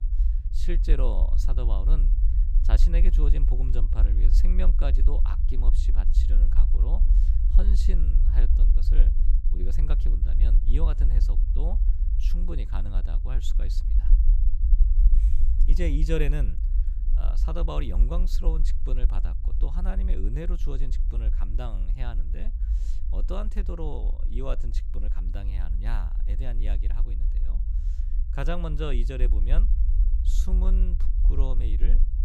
실제로 사도 바울은 자신에게 주어진 복음 전파를 위해서 생명까지도 아낌없이 바치려는 각오로 헌신하였던 것을 우리가 생각해 본다면 이와 같은 해석도 충분히 가능하다고 할 수가 있습니다. 이제 2절에는 사도바울이 영광스러운 직분을 받았고 또 하나님의 은혜로 주어진 직분을 감당해야 하는데 어떠한 태도로 이와 같은 직분을 감당해야 하느냐에 대한 이야기를 하고 있는데요. 가장 먼저 2절에 보면 숨은 부끄러움의 일을